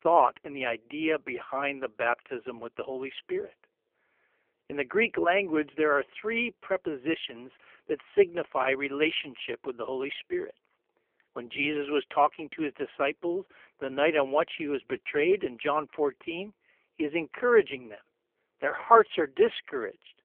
and the idea behind the baptism with the Holy Spirit. In the Greek language, there are three prepositions that signify relationship with the Holy Spirit. When Jesus was talking to his disciples the night on which he was betrayed in John 14, he is encouraging them. Their hearts are discouraged.